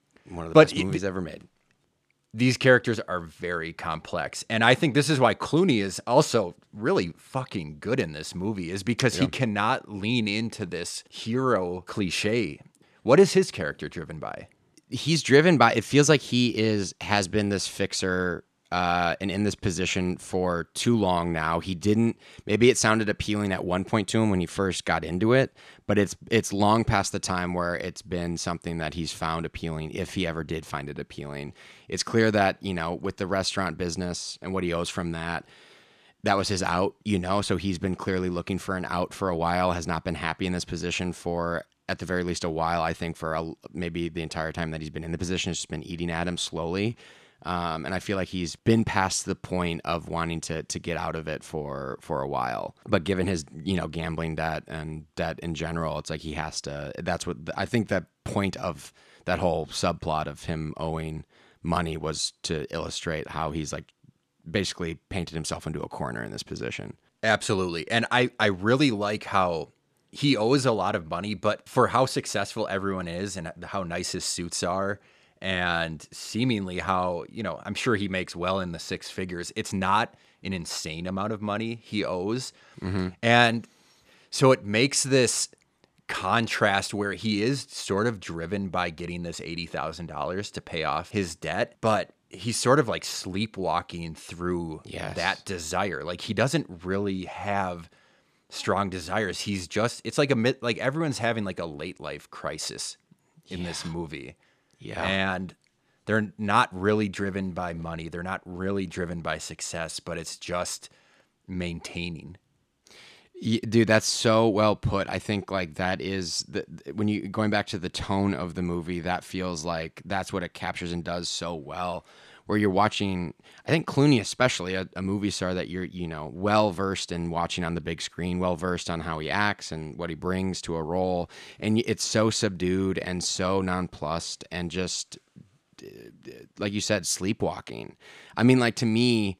one of the best it, movies ever made. These characters are very complex. And I think this is why Clooney is also really fucking good in this movie, is because yeah. he cannot lean into this hero cliche. What is his character driven by? He's driven by it feels like he is has been this fixer. Uh, and in this position for too long now. He didn't maybe it sounded appealing at one point to him when he first got into it. but it's it's long past the time where it's been something that he's found appealing if he ever did find it appealing. It's clear that you know, with the restaurant business and what he owes from that, that was his out, you know. So he's been clearly looking for an out for a while, has not been happy in this position for at the very least a while, I think for a, maybe the entire time that he's been in the position he's just been eating at him slowly. Um, and I feel like he's been past the point of wanting to, to get out of it for, for a while. But given his, you know, gambling debt and debt in general, it's like he has to, that's what, the, I think that point of that whole subplot of him owing money was to illustrate how he's like basically painted himself into a corner in this position. Absolutely. And I, I really like how he owes a lot of money, but for how successful everyone is and how nice his suits are and seemingly how you know i'm sure he makes well in the six figures it's not an insane amount of money he owes mm-hmm. and so it makes this contrast where he is sort of driven by getting this $80,000 to pay off his debt but he's sort of like sleepwalking through yes. that desire like he doesn't really have strong desires he's just it's like a like everyone's having like a late life crisis in yeah. this movie yeah. and they're not really driven by money they're not really driven by success but it's just maintaining dude that's so well put i think like that is the, when you going back to the tone of the movie that feels like that's what it captures and does so well where you're watching, I think Clooney, especially a, a movie star that you're, you know, well versed in watching on the big screen, well versed on how he acts and what he brings to a role, and it's so subdued and so nonplussed and just like you said sleepwalking i mean like to me